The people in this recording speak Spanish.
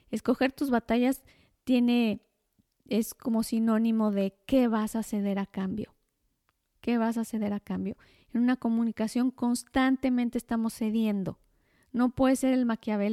Escoger tus batallas tiene es como sinónimo de qué vas a ceder a cambio. ¿Qué vas a ceder a cambio? En una comunicación constantemente estamos cediendo. No puede ser el